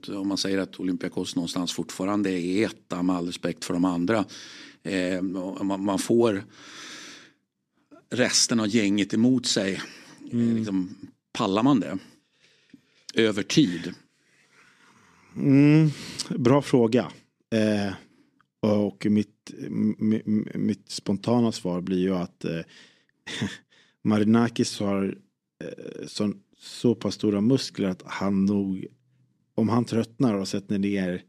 om man säger att Olympiakos någonstans fortfarande är ett, med all respekt för de andra. Eh, man, man får resten av gänget emot sig. Eh, mm. liksom, pallar man det? Över tid. Mm, bra fråga. Eh, och mitt, m- m- mitt spontana svar blir ju att... Eh, Marinakis har eh, sån, så pass stora muskler att han nog... Om han tröttnar och sätter ner...